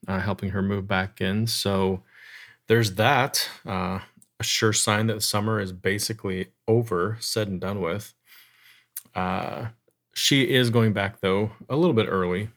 uh, helping her move back in. So there's that, Uh, a sure sign that summer is basically over, said and done with. Uh, She is going back, though, a little bit early.